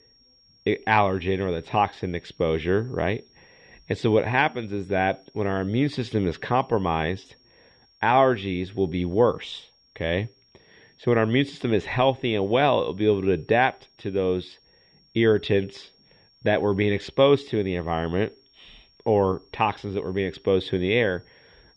allergen or the toxin exposure right and so what happens is that when our immune system is compromised allergies will be worse okay so when our immune system is healthy and well, it will be able to adapt to those irritants that we're being exposed to in the environment or toxins that we're being exposed to in the air.